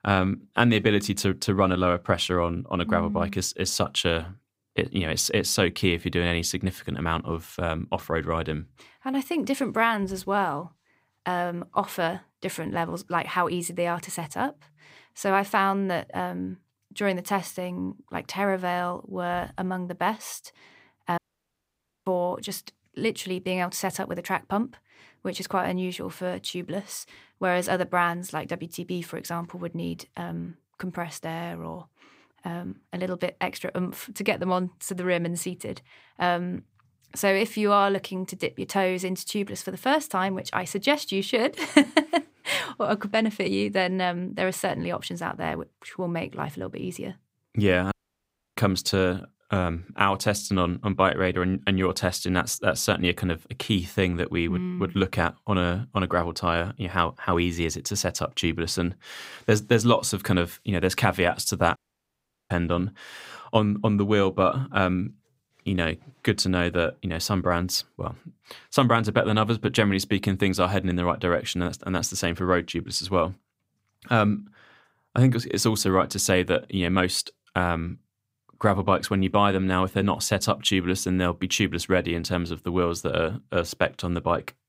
and the ability to to run a lower pressure on on a gravel mm. bike is, is such a it, you know it's it's so key if you're doing any significant amount of um, off road riding. And I think different brands as well um, offer different levels, like how easy they are to set up. So I found that um, during the testing, like TerraVale were among the best um, for just literally being able to set up with a track pump, which is quite unusual for tubeless. Whereas other brands like WTB, for example, would need um, compressed air or um, a little bit extra oomph to get them onto the rim and seated. Um So, if you are looking to dip your toes into tubeless for the first time, which I suggest you should or could benefit you, then um, there are certainly options out there which will make life a little bit easier. Yeah, and comes to um, our testing on on Byte radar and, and your testing that's that's certainly a kind of a key thing that we would mm. would look at on a on a gravel tire you know how how easy is it to set up tubeless and there's there's lots of kind of you know there's caveats to that depend on on on the wheel but um you know good to know that you know some brands well some brands are better than others but generally speaking things are heading in the right direction and that's, and that's the same for road tubeless as well um, i think it's also right to say that you know most um Gravel bikes. When you buy them now, if they're not set up tubeless, then they'll be tubeless ready in terms of the wheels that are, are spec on the bike.